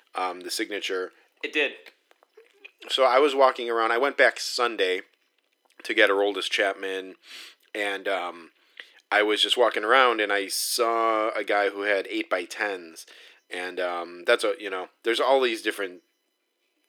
um the signature it did so I was walking around I went back Sunday to get a oldest Chapman and um I was just walking around and I saw a guy who had eight by tens and um that's a you know there's all these different